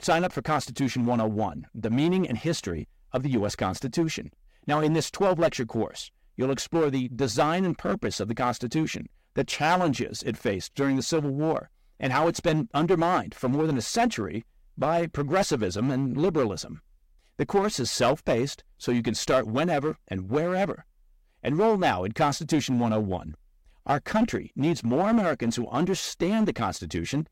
sign up for Constitution 101 The Meaning and History of the U.S. Constitution. Now, in this 12 lecture course, you'll explore the design and purpose of the Constitution, the challenges it faced during the Civil War, and how it's been undermined for more than a century by progressivism and liberalism. The course is self paced, so you can start whenever and wherever. Enroll now in Constitution 101. Our country needs more Americans who understand the Constitution